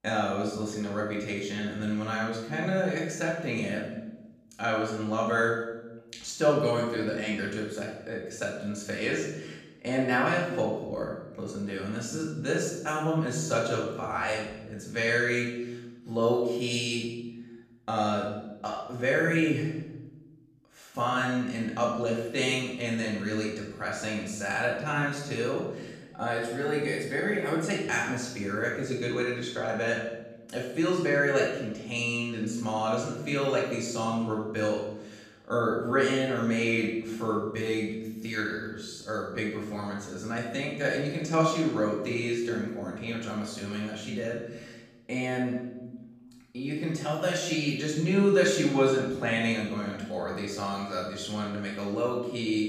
i was listening to reputation and then when i was kind of accepting it i was in lover still going through the anger to acceptance phase and now i have folklore to listen to and this is this album is such a vibe it's very low key uh uh, very fun and uplifting, and then really depressing and sad at times, too. Uh, it's really good. It's very, I would say, atmospheric is a good way to describe it. It feels very like contained and small. It doesn't feel like these songs were built or written or made for big theaters or big performances. And I think, uh, and you can tell she wrote these during quarantine, which I'm assuming that she did. And you can tell that she just knew that she wasn't planning on going on tour with these songs, that she wanted to make a low-key,